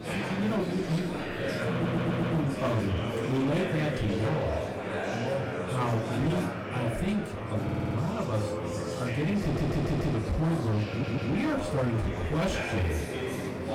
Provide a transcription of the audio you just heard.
y- you know, you you you um, relate that to now. How we, I think, a lot of us are getting to the point where we are starting to question: